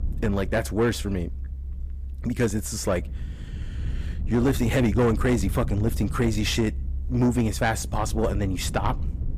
And like that's worse for me because it's just like you're lifting heavy, going crazy, fucking lifting crazy shit, moving as fast as possible. And then you stop